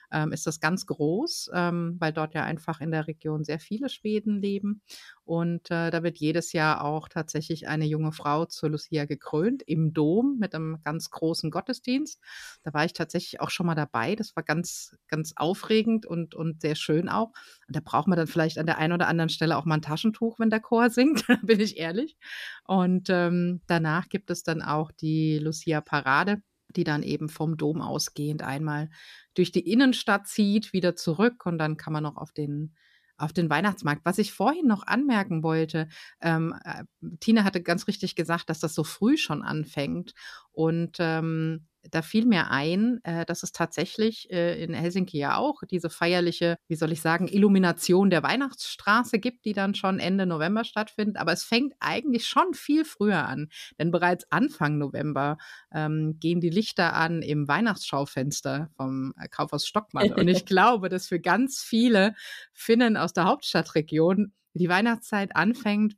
ist das ganz groß, weil dort ja einfach in der Region sehr viele Schweden leben. Und da wird jedes Jahr auch tatsächlich eine junge Frau zur Lucia gekrönt im Dom mit einem ganz großen Gottesdienst. Da war ich tatsächlich auch schon mal dabei. Das war ganz, ganz aufregend und, und sehr schön auch da braucht man dann vielleicht an der einen oder anderen Stelle auch mal ein Taschentuch, wenn der Chor singt, bin ich ehrlich. Und ähm, danach gibt es dann auch die Lucia Parade, die dann eben vom Dom ausgehend einmal durch die Innenstadt zieht, wieder zurück und dann kann man noch auf den auf den Weihnachtsmarkt. Was ich vorhin noch anmerken wollte, ähm, Tina hatte ganz richtig gesagt, dass das so früh schon anfängt und ähm, da fiel mir ein, dass es tatsächlich in Helsinki ja auch diese feierliche, wie soll ich sagen, Illumination der Weihnachtsstraße gibt, die dann schon Ende November stattfindet. Aber es fängt eigentlich schon viel früher an. Denn bereits Anfang November ähm, gehen die Lichter an im Weihnachtsschaufenster vom Kaufhaus Stockmann. Und ich glaube, dass für ganz viele Finnen aus der Hauptstadtregion die Weihnachtszeit anfängt,